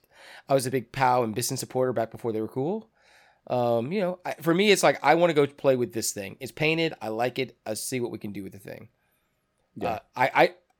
i was a big POW and business supporter back before they were cool um, you know I, for me it's like i want to go play with this thing it's painted i like it i see what we can do with the thing yeah. uh, I, I,